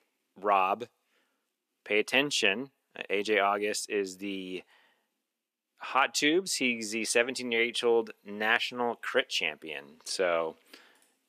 Rob, pay attention. AJ August is the. Hot tubes. He's the 17-year-old national crit champion. So,